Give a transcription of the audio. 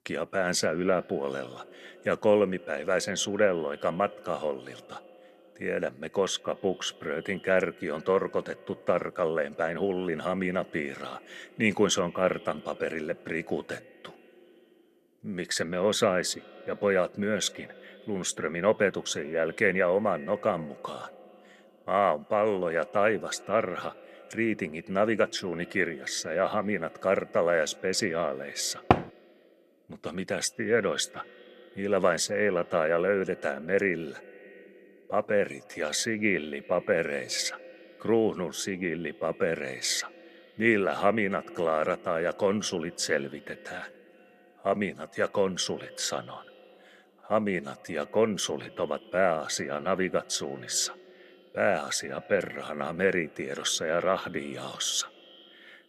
päänsä yläpuolella ja kolmipäiväisen sudelloikan matkahollilta. Tiedämme, koska puksprötin kärki on torkotettu tarkalleen päin hullin haminapiiraa, niin kuin se on kartanpaperille prikutettu. Miksemme osaisi, ja pojat myöskin, Lundströmin opetuksen jälkeen ja oman nokan mukaan. Maa on pallo ja taivas tarha, riitingit navigatsuunikirjassa ja haminat kartalla ja spesiaaleissa. Mutta mitäs tiedoista? Niillä vain seilataan ja löydetään merillä. Paperit ja sigillipapereissa, sigilli sigillipapereissa. Niillä haminat klaarataan ja konsulit selvitetään. Haminat ja konsulit, sanon. Haminat ja konsulit ovat pääasia navigatsuunissa. Pääasia perhana meritiedossa ja rahdijaossa.